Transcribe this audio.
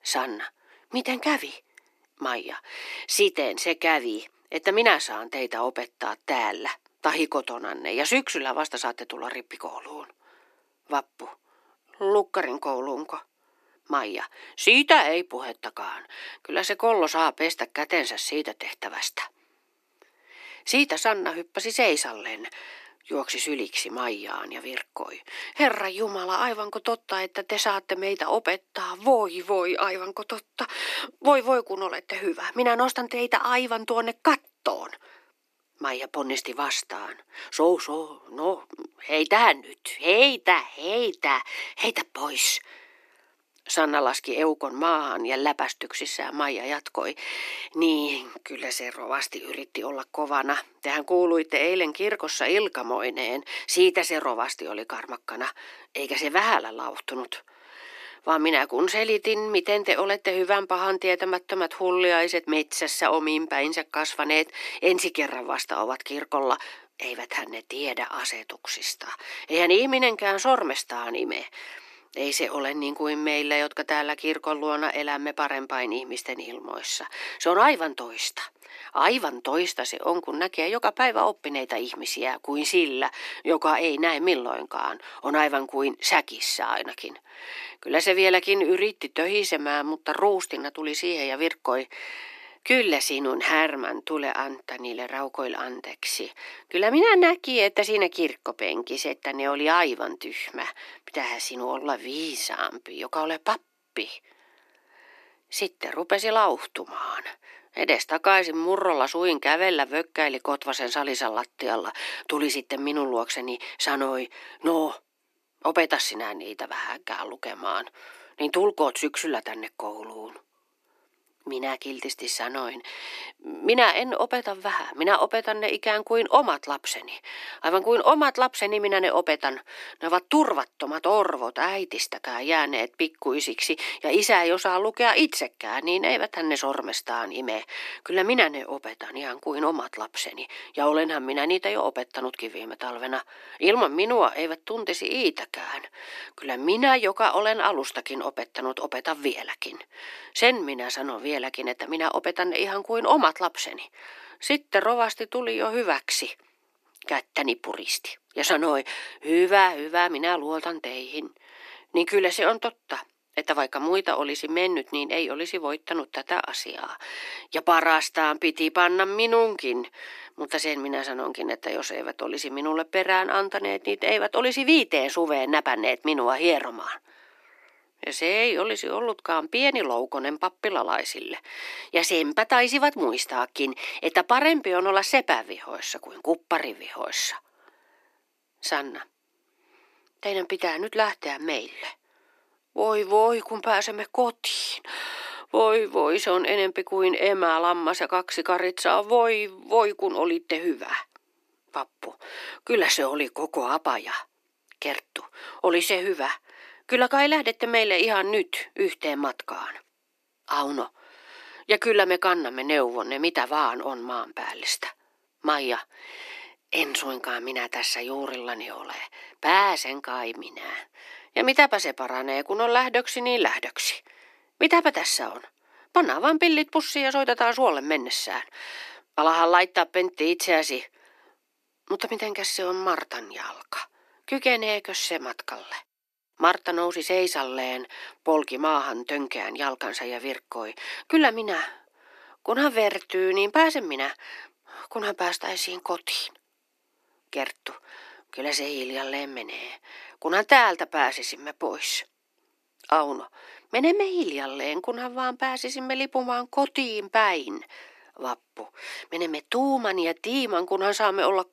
Sanna, miten kävi? Maija, siten se kävi, että minä saan teitä opettaa täällä tahikotonanne ja syksyllä vasta saatte tulla rippikouluun. Vappu, lukkarin kouluunko? Maija, siitä ei puhettakaan. Kyllä se kollo saa pestä kätensä siitä tehtävästä. Siitä Sanna hyppäsi seisalleen, juoksi syliksi Maijaan ja virkkoi. Herra Jumala, aivanko totta, että te saatte meitä opettaa? Voi voi, aivanko totta. Voi voi, kun olette hyvä. Minä nostan teitä aivan tuonne kattoon. Maija ponnisti vastaan. So, so, no, heitä nyt, heitä, heitä, heitä pois. Sanna laski eukon maahan ja läpästyksissään Maija jatkoi. Niin, kyllä se rovasti yritti olla kovana. Tehän kuuluitte eilen kirkossa ilkamoineen. Siitä se rovasti oli karmakkana, eikä se vähällä lauhtunut. Vaan minä kun selitin, miten te olette hyvän pahan tietämättömät hulliaiset metsässä omiin päinsä kasvaneet, ensi kerran vasta ovat kirkolla, eiväthän ne tiedä asetuksista. Eihän ihminenkään sormestaan imee. Ei se ole niin kuin meillä, jotka täällä kirkon luona elämme parempain ihmisten ilmoissa. Se on aivan toista. Aivan toista se on, kun näkee joka päivä oppineita ihmisiä kuin sillä, joka ei näe milloinkaan. On aivan kuin säkissä ainakin. Kyllä se vieläkin yritti töhisemään, mutta ruustina tuli siihen ja virkkoi, Kyllä sinun härmän tule anta niille raukoil anteeksi. Kyllä minä näki, että siinä kirkkopenkis, että ne oli aivan tyhmä. Pitähän sinu olla viisaampi, joka ole pappi. Sitten rupesi lauhtumaan. Edestakaisin murrolla suin kävellä vökkäili kotvasen salisan lattialla. Tuli sitten minun luokseni, sanoi, no, opeta sinä niitä vähänkään lukemaan. Niin tulkoot syksyllä tänne kouluun. Minä kiltisti sanoin, minä en opeta vähän, minä opetan ne ikään kuin omat lapseni. Aivan kuin omat lapseni minä ne opetan. Ne ovat turvattomat orvot äitistäkään jääneet pikkuisiksi ja isä ei osaa lukea itsekään, niin eivät hän ne sormestaan ime. Kyllä minä ne opetan ihan kuin omat lapseni ja olenhan minä niitä jo opettanutkin viime talvena. Ilman minua eivät tuntisi iitäkään. Kyllä minä, joka olen alustakin opettanut, opetan vieläkin. Sen minä sanon vieläkin, että minä opetan ne ihan kuin omat lapseni. Sitten rovasti tuli jo hyväksi. Kättäni puristi ja sanoi, hyvä, hyvä, minä luotan teihin. Niin kyllä se on totta, että vaikka muita olisi mennyt, niin ei olisi voittanut tätä asiaa. Ja parastaan piti panna minunkin. Mutta sen minä sanonkin, että jos eivät olisi minulle perään antaneet, niin eivät olisi viiteen suveen näpänneet minua hieromaan. Ja se ei olisi ollutkaan pieni loukonen pappilalaisille. Ja senpä taisivat muistaakin, että parempi on olla sepävihoissa kuin kupparivihoissa. Sanna, teidän pitää nyt lähteä meille. Voi voi, kun pääsemme kotiin. Voi voi, se on enempi kuin emä, lammas ja kaksi karitsaa. Voi voi, kun olitte hyvä. Pappu, kyllä se oli koko apaja. Kerttu, oli se hyvä. Kyllä kai lähdette meille ihan nyt yhteen matkaan. Auno. Ja kyllä me kannamme neuvonne, mitä vaan on maan päällistä. Maija. En suinkaan minä tässä juurillani ole. Pääsen kai minä. Ja mitäpä se paranee, kun on lähdöksi niin lähdöksi. Mitäpä tässä on? Panna vaan pillit ja soitetaan suolle mennessään. Alahan laittaa pentti itseäsi. Mutta mitenkäs se on Martan jalka? Kykeneekö se matkalle? Martta nousi seisalleen, polki maahan tönkään jalkansa ja virkkoi. Kyllä minä. Kunhan vertyy, niin pääsen minä. Kunhan päästäisiin kotiin. Kerttu. Kyllä se hiljalleen menee. Kunhan täältä pääsisimme pois. Auno. Menemme hiljalleen, kunhan vaan pääsisimme lipumaan kotiin päin. Vappu. Menemme tuuman ja tiiman, kunhan saamme olla